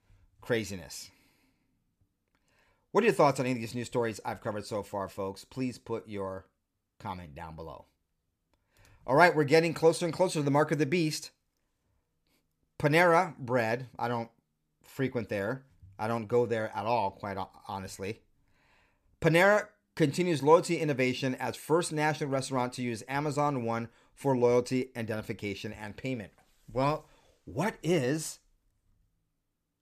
craziness what are your thoughts on any of these new stories i've covered so far folks please put your comment down below all right we're getting closer and closer to the mark of the beast panera bread i don't frequent there i don't go there at all quite honestly Panera continues loyalty innovation as first national restaurant to use Amazon One for loyalty identification and payment. Well, what is